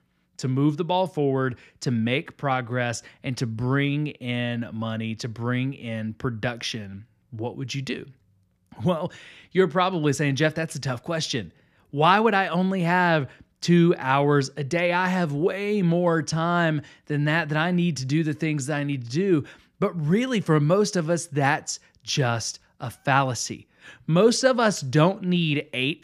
to move the ball forward, to make progress, and to bring in money, to bring in production, what would you do? Well, you're probably saying, Jeff, that's a tough question. Why would I only have Two hours a day. I have way more time than that that I need to do the things that I need to do. But really, for most of us, that's just a fallacy. Most of us don't need eight